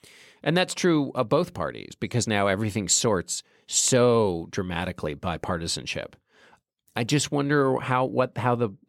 And that's true of both parties because now everything sorts so dramatically by partisanship. I just wonder how what how